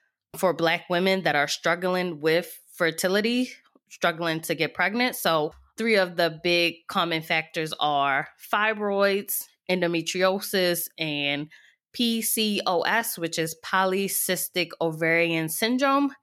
for black women that are struggling with fertility, struggling to get pregnant. So, three of the big common factors are fibroids, endometriosis, and PCOS, which is polycystic ovarian syndrome.